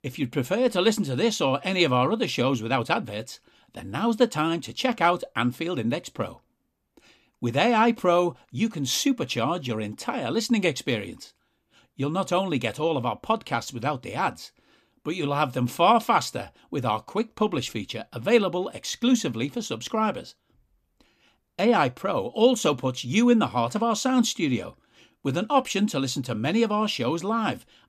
If you'd prefer to listen to this or any of our other shows without adverts, then now's the time to check out Anfield Index Pro. With AI Pro, you can supercharge your entire listening experience. You'll not only get all of our podcasts without the ads, but you'll have them far faster with our quick publish feature available exclusively for subscribers. AI Pro also puts you in the heart of our sound studio. With an option to listen to many of our shows live